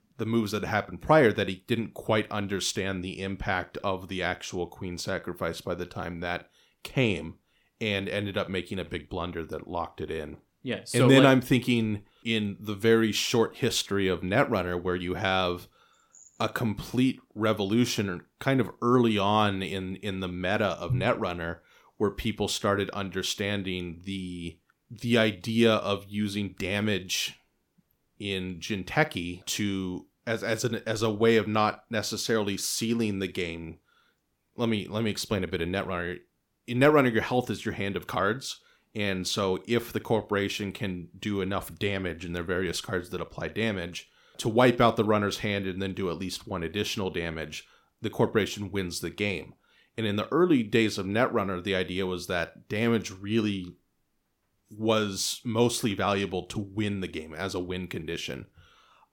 the moves that happened prior that he didn't quite understand the impact of the actual queen sacrifice by the time that came and ended up making a big blunder that locked it in. Yes. Yeah, so and then like... I'm thinking in the very short history of Netrunner where you have a complete revolution kind of early on in in the meta of mm-hmm. Netrunner where people started understanding the the idea of using damage in Ginteki to as, as, an, as a way of not necessarily sealing the game, let me, let me explain a bit in Netrunner. In Netrunner, your health is your hand of cards. And so, if the corporation can do enough damage in their various cards that apply damage to wipe out the runner's hand and then do at least one additional damage, the corporation wins the game. And in the early days of Netrunner, the idea was that damage really was mostly valuable to win the game as a win condition.